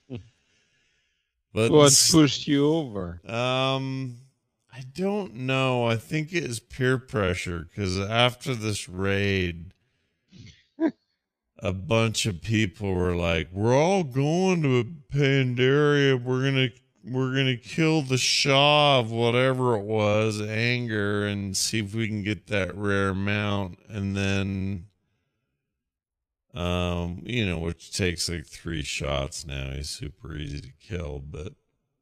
What so pushed you over? Um, I don't know. I think it was peer pressure because after this raid, a bunch of people were like, "We're all going to a Pandaria. We're gonna, we're gonna kill the Shaw of whatever it was, Anger, and see if we can get that rare mount, and then." um you know which takes like three shots now he's super easy to kill but